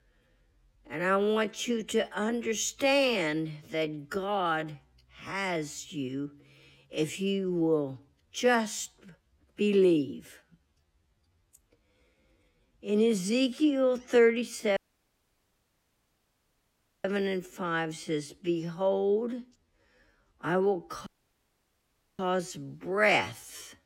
And I want you to understand that God has you if you will just believe. In Ezekiel 37 and 5 says, Behold, I will cause breath